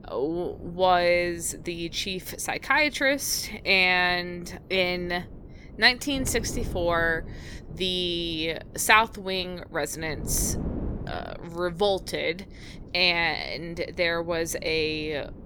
was the chief psychiatrist. And in 1964, the South Wing residents uh, revolted, and there was a